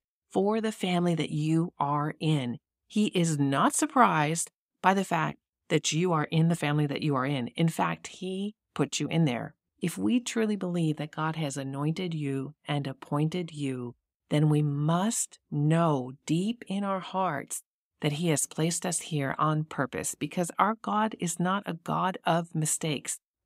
for the family that you are in. He is not surprised by the fact That you are in the family that you are in. In fact, He put you in there. If we truly believe that God has anointed you and appointed you, then we must know deep in our hearts that He has placed us here on purpose because our God is not a God of mistakes,